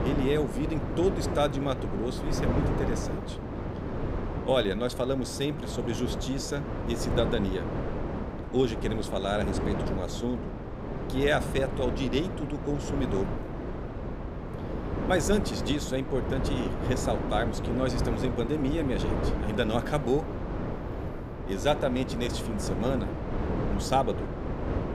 ele é ouvido em todo o estado de Mato Grosso, isso é muito interessante. Olha, nós falamos sempre sobre justiça e cidadania. Hoje queremos falar a respeito de um assunto que é afeto ao direito do consumidor. Mas antes disso, é importante ressaltarmos que nós estamos em pandemia, minha gente. Ainda não acabou. Exatamente neste fim de semana, no sábado,